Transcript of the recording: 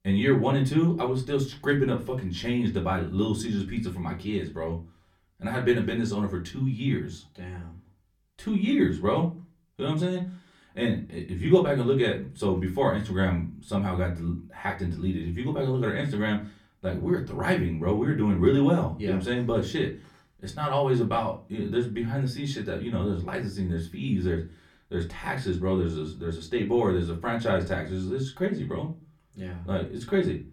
In year one and two, I was still scraping up fucking change to buy Little Caesar's pizza for my kids, bro and i had been a business owner for two years damn two years bro you know what i'm saying and if you go back and look at so before instagram somehow got de- hacked and deleted if you go back and look at our instagram like we're thriving bro we're doing really well yeah. you know what i'm saying but shit it's not always about you know, there's behind the scenes shit that you know there's licensing there's fees there's there's taxes bro there's a, there's a state board there's a franchise tax this crazy bro yeah like it's crazy